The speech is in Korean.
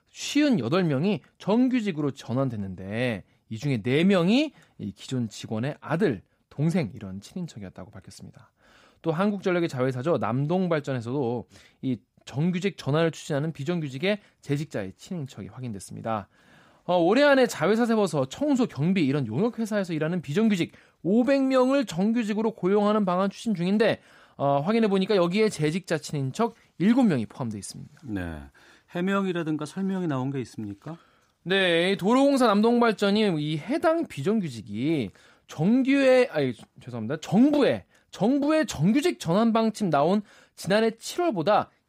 쉬은 8명이 정규직으로 전환됐는데, 이 중에 4명이 이 기존 직원의 아들, 동생, 이런 친인척이었다고 밝혔습니다. 또 한국전력의 자회사죠. 남동발전에서도 이 정규직 전환을 추진하는 비정규직의 재직자의 친인척이 확인됐습니다. 어, 올해 안에 자회사 세워서 청소, 경비, 이런 용역회사에서 일하는 비정규직, 500명을 정규직으로 고용하는 방안 추진 중인데, 어, 확인해 보니까 여기에 재직자 친인척 7명이 포함되어 있습니다. 네. 해명이라든가 설명이 나온 게 있습니까? 네. 도로공사 남동발전인 이 해당 비정규직이 정규의, 아니, 죄송합니다. 정부의 정부의 정규직 전환 방침 나온 지난해 7월보다